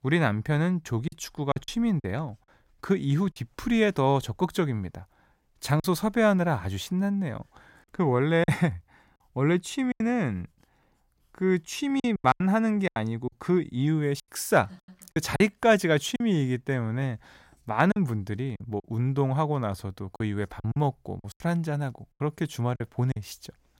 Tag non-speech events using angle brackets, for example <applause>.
우리 남편은 조기축구가 취미인데요 그 이후 뒷풀이에 더 적극적입니다 장소 섭외하느라 아주 신났네요 그 원래... <laughs> 원래 취미는 그 취미만 하는 게 아니고 그 이후에 식사, 그 자리까지가 취미이기 때문에 많은 분들이 뭐 운동하고 나서도 그 이후에 밥 먹고 뭐 술한잔 하고 그렇게 주말을 보내시죠.